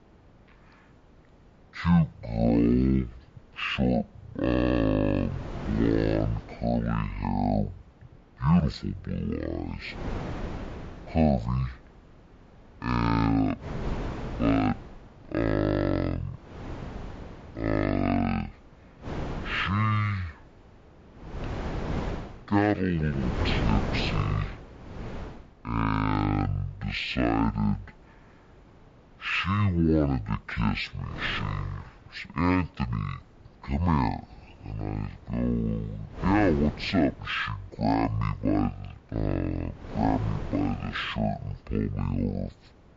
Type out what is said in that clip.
cute girl, short, uh, blonde, curly hair, beautiful blue eyes, curvy, and, but, um, uh, she got a little tipsy and decided she wanted to kiss me. She, Anthony, come here, and I go, yeah, what's up? And she grabbed me by the uh, me by the shirt and pulled me over